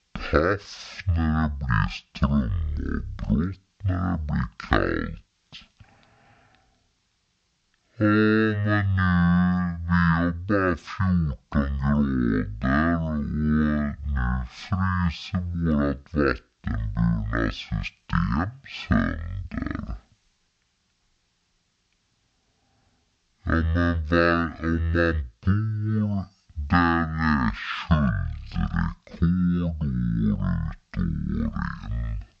paff när det blir strömavbrott, när det blir kallt. Ja, men nu vi har bara 14 grader och nu fryser vårat vattenburna system sönder. Ja, men var, om man bor där är köldrekord år ut och år in,